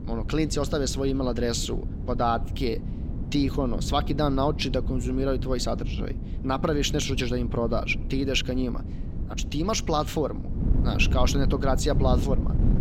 ono, klinci ostave svoju email adresu, podatke, tiho. ono, svaki dan nauči da konzumiraju tvoj sadržaj. Napraviš nešto što ćeš da im prodaš, ti ideš ka njima. Znači, ti imaš platformu, znaš, kao što je netokracija platforma,